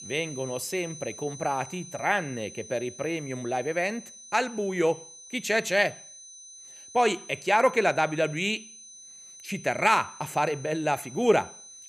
vengono sempre comprati, tranne che per i premium live event, al buio. Chi c'è, c'è. Poi è chiaro che la WWE ci terrà a fare bella figura